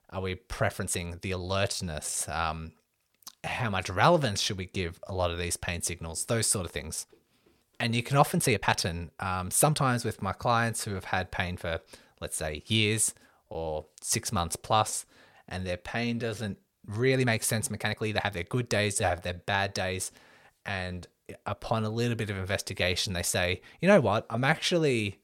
are we preferencing the alertness? Um, how much relevance should we give a lot of these pain signals? Those sort of things. And you can often see a pattern um, sometimes with my clients who have had pain for, let's say, years or six months plus, and their pain doesn't really make sense mechanically. They have their good days, they have their bad days, and Upon a little bit of investigation, they say, you know what, I'm actually